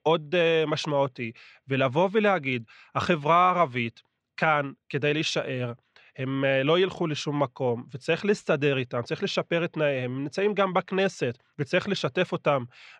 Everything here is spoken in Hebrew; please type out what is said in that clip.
משמעותי, ולבוא ולהגיד, החברה הערבית כאן כדי להישאר, הם לא ילכו לשום מקום, וצריך להסתדר איתם, צריך לשפר את תנאיהם, הם נמצאים גם בכנסת, וצריך לשתף אותם